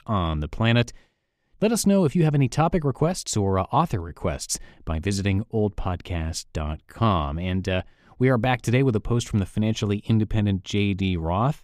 on the planet. Let us know if you have any topic requests or uh, author requests by visiting oldpodcast.com. And uh, we are back today with a post from the financially independent j d Roth.